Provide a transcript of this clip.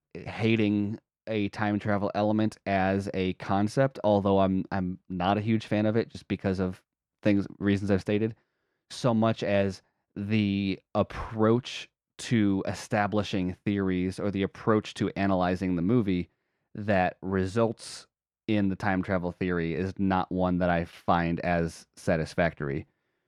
hating a time travel element as a concept, although I'm I'm not a huge fan of it just because of things reasons I've stated, so much as the approach to establishing theories or the approach to analyzing the movie that results in the time travel theory is not one that i find as satisfactory